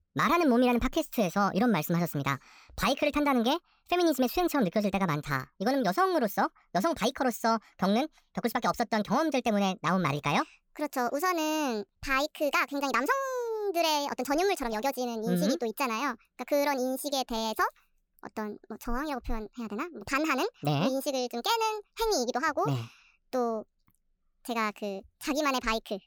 말하는 몸이라는 팟캐스트에서 이런 말씀 하셨습니다. 바이크를 탄다는 게 페미니즘의 수행처럼 느껴질 때가 많다. 이거는 여성으로서, 여성 바이커로서 겪는, 겪을 수밖에 없었던 경험들 때문에 나온 말일까요? 그렇죠. 우선은, 바이크가 굉장히 남성들의 어떤 전유물처럼 여겨지는 인식이 음흠. 또 있잖아요 그러니까 그런 인식에 대해서 어떤 뭐 저항이라고 표현해야 되나 뭐 반하는 네. 그 인식을 좀 깨는 행위이기도 하고 네. 또 제가 그 자기만의 바이크,